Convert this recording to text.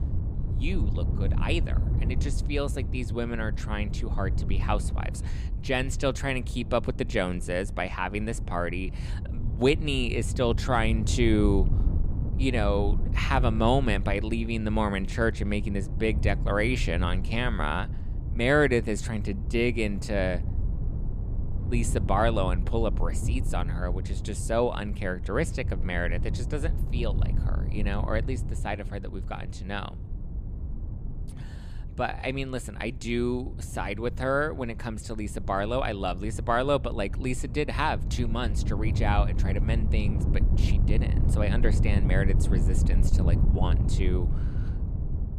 you look good either. And it just feels like these women are trying too hard to be housewives. Jen's still trying to keep up with the Joneses by having this party. Whitney is still trying to, you know, have a moment by leaving the Mormon church and making this big declaration on camera. Meredith is trying to dig into. Lisa Barlow and pull up receipts on her, which is just so uncharacteristic of Meredith. It just doesn't feel like her, you know, or at least the side of her that we've gotten to know. But I mean, listen, I do side with her when it comes to Lisa Barlow. I love Lisa Barlow, but like Lisa did have two months to reach out and try to mend things, but she didn't. So I understand Meredith's resistance to like want to,